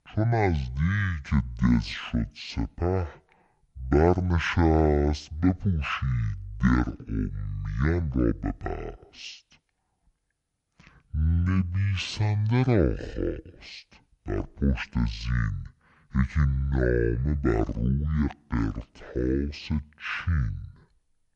چون از دی که دز شد سپه برنشست بپوشی در و میان را ببست نبیسنده را خواست بر پشت زین یکی نامه بر روی قرتاس چین